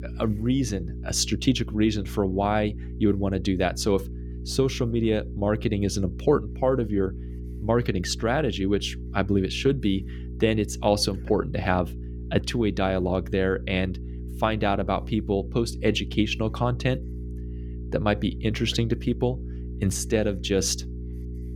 a reason a strategic reason for why you would want to do that. So if social media marketing is an important part of your marketing strategy, which I believe it should be, then it's also important to have a two-way dialogue there and find out about people, post educational content that might be interesting to people instead of just